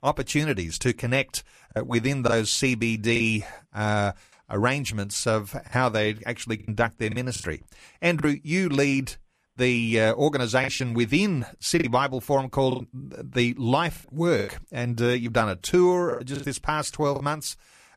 opportunities to connect uh, within those CBD uh, arrangements of how they actually conduct their ministry. Andrew, you lead the uh, organization within city bible forum called the life at work and uh, you've done a tour just this past 12 months uh,